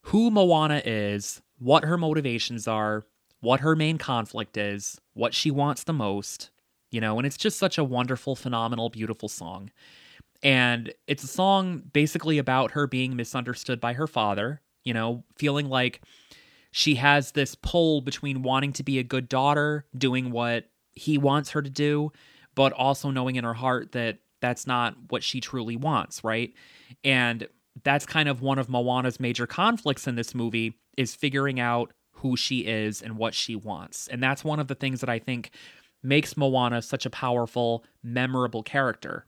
who Moana is, what her motivations are, what her main conflict is, what she wants the most, you know, and it's just such a wonderful, phenomenal, beautiful song and it's a song basically about her being misunderstood by her father, you know, feeling like she has this pull between wanting to be a good daughter, doing what he wants her to do, but also knowing in her heart that that's not what she truly wants, right? And that's kind of one of Moana's major conflicts in this movie is figuring out who she is and what she wants. And that's one of the things that I think makes Moana such a powerful, memorable character.